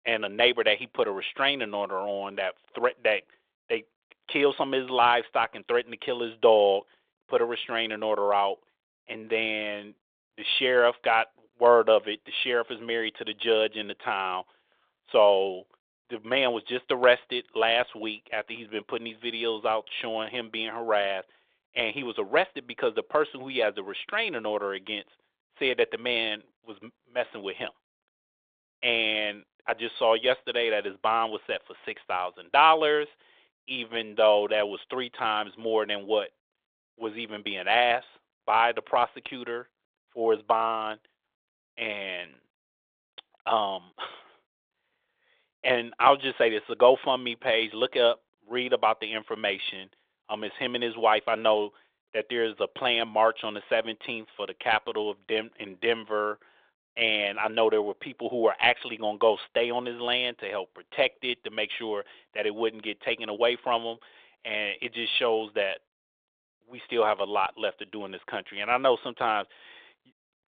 and a neighbor that he put a restraining order on that threat that they kill some of his livestock and threatened to kill his dog put a restraining order out and then the sheriff got word of it the sheriff is married to the judge in the town so the man was just arrested last week after he's been putting these videos out showing him being harassed. And he was arrested because the person who he has the restraining order against said that the man was messing with him. And I just saw yesterday that his bond was set for $6,000, even though that was three times more than what was even being asked by the prosecutor for his bond. And, um,. and i'll just say this the gofundme page look up read about the information um, it's him and his wife i know that there is a planned march on the 17th for the capital of Dem- in denver and i know there were people who are actually going to go stay on this land to help protect it to make sure that it wouldn't get taken away from them and it just shows that we still have a lot left to do in this country and i know sometimes